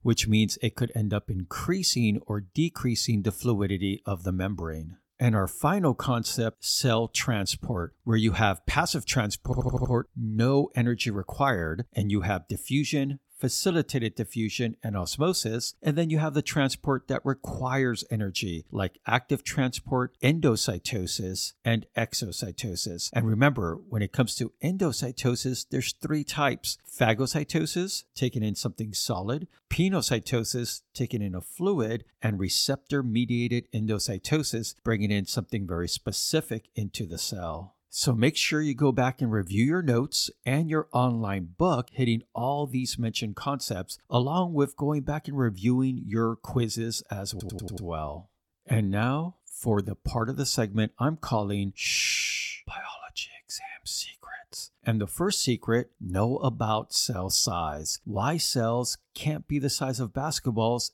which means it could end up increasing or decreasing the Fluidity of the membrane. And our final concept cell transport, where you have passive transport, no energy required, and you have diffusion facilitated diffusion, and osmosis. And then you have the transport that requires energy like active transport, endocytosis, and exocytosis. And remember when it comes to endocytosis there's three types. Phagocytosis, taking in something solid. Penocytosis, taking in a fluid. And receptor-mediated endocytosis, bringing in something very specific into the cell. So make sure you go back and review your notes and your online book hitting all these mentioned concepts, along with going back and reviewing your quizzes as well. And now for the part of the segment I'm calling Shh Biology Exam Secrets. And the first secret, know about cell size. Why cells can't be the size of basketballs